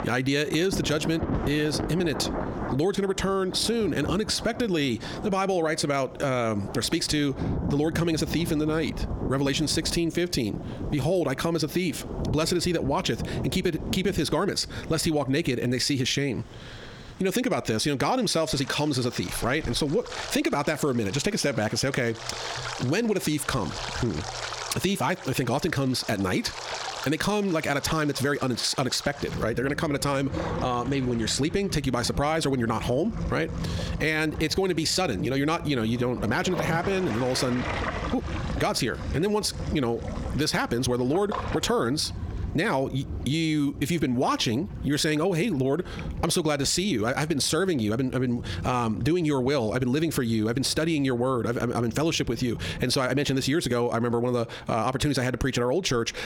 The idea is the judgment is imminent. Lord's going to return soon and unexpectedly. The Bible writes about um, or speaks to the Lord coming as a thief in the night. Revelation sixteen fifteen. Behold, I come as a thief. Blessed is he that watcheth and keepeth keepeth his garments, lest he walk naked and they see his shame. You know, think about this. You know, God Himself says He comes as a thief, right? And so, what? Think about that for a minute. Just take a step back and say, okay. When would a thief come? Hmm. A thief I, I think often comes at night and they come like at a time that's very un- unexpected, right? They're gonna come at a time uh, maybe when you're sleeping, take you by surprise or when you're not home, right? And it's going to be sudden. you know, you're not, you know, you don't imagine it to happen and then all of a sudden, who, God's here. And then once, you know this happens where the Lord returns, now you, if you've been watching, you're saying, Oh, Hey Lord, I'm so glad to see you. I, I've been serving you. I've been, I've been, um, doing your will. I've been living for you. I've been studying your word. I've I'm, I'm in fellowship with you. And so I, I mentioned this years ago. I remember one of the, uh, opportunities I had to preach at our old church.